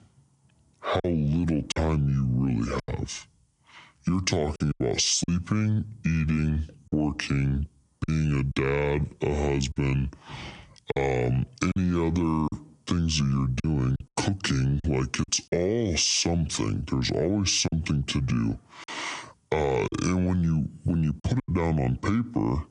how little time you really have. You're talking about sleeping, eating, working, being a dad, a husband, um, any other things that you're doing, cooking, like it's all something. there's always something to do. Uh, and when you when you put it down on paper,